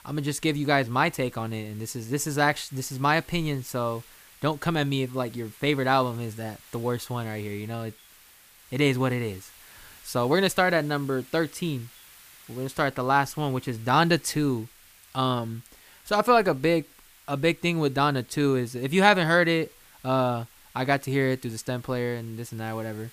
gonna just give you guys my take on it, and this is this is actually this is my opinion. So don't come at me if like your favorite album is that the worst one right here. You know it. It is what it is. So we're gonna start at number thirteen. We're gonna start at the last one, which is Donda two. Um. So I feel like a big. A big thing with Donna, too, is if you haven't heard it, uh, I got to hear it through the Stem Player and this and that, or whatever.